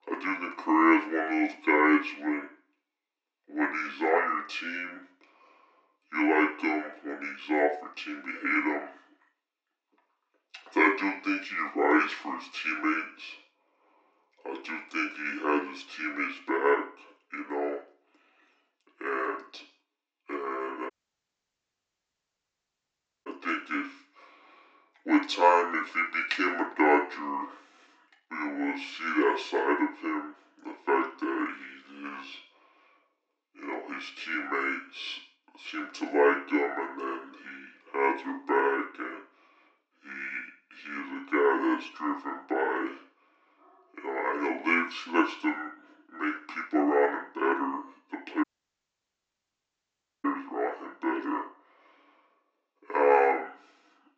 I do think Korea is one of those guys when when he's on your team, you like him. When he's off your team, you hate him. So I do think he rides for his teammates. I do think he has his teammates back, you know, and and I think if with time, if he became a Dodger, we will see that side of him—the fact that he is, you know, his teammates seem to like him, and then he has their back, and he he is a guy that's driven by, you know, analytics. He likes to m- make people around him better, the players around him better. Um,